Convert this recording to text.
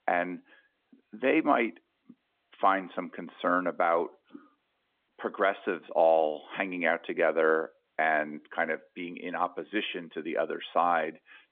And they might find some concern about progressives all hanging out together and kind of being in opposition to the other side.